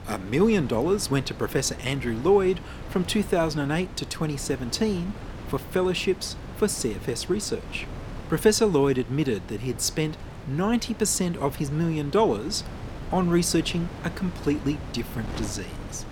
A million dollars went to Professor Andrew Lloyd from 2008 to 2017 for fellowships for CFS research. Professor Lloyd admitted that he had spent 90% of his million dollars on researching a completely different disease,